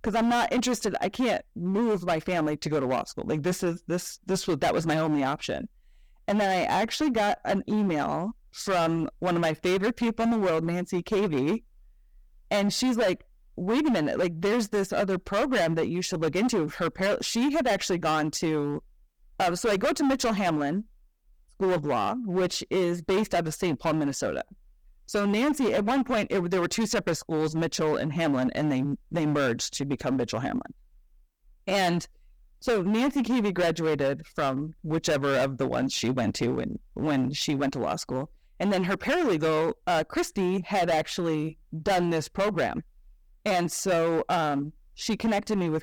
I'm not interested. I can't move my family to go to law school. Like this is this this was that was my only option. And then I actually got an email from one of my favorite people in the world, Nancy Cavey. And she's like, wait a minute, like there's this other program that you should look into her. She had actually gone to. Uh, so I go to Mitchell Hamlin of law which is based out of st paul minnesota so nancy at one point it, there were two separate schools mitchell and hamlin and they they merged to become mitchell hamlin and so nancy Cavey graduated from whichever of the ones she went to when when she went to law school and then her paralegal uh, christy had actually done this program and so um, she connected me